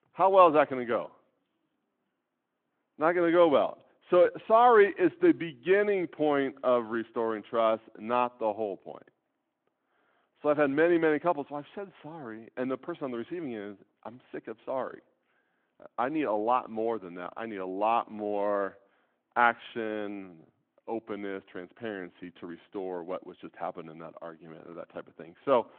How well is that going to go? Not going to go well so sorry is the beginning point of restoring trust not the whole point so i've had many many couples well, i've said sorry and the person on the receiving end is i'm sick of sorry i need a lot more than that i need a lot more action openness transparency to restore what was just happened in that argument or that type of thing so